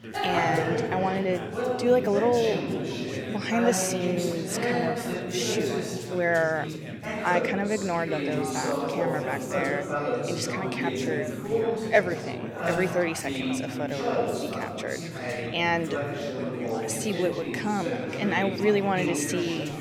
and I wanted to do like a little behind the scenes kind of shoot where I kind of ignored that there was that camera back there and just kind of captured everything. Every 30 seconds a photo would be captured and See what would come. And I really wanted to see